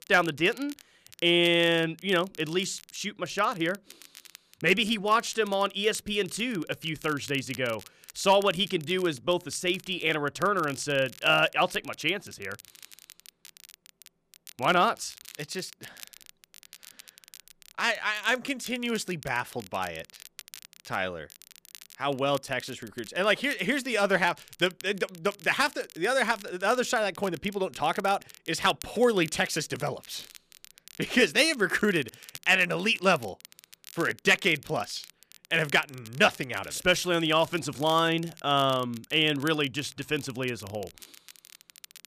down the Denton and, you know, at least shoot my shot here. Maybe he watched him on ESPN2 a few Thursdays ago, saw what he can do as both a safety and a returner, and said, uh, I'll take my chances here. Why not? It's just, I, I, I'm continuously baffled by it, Tyler. How well Texas recruits. And like here here's the other half. The other side of that coin that people don't talk about is how poorly Texas develops. Because they have recruited at an elite level for a decade plus and have gotten nothing out of Especially it. Especially on the offensive line, um, and really just defensively as a whole.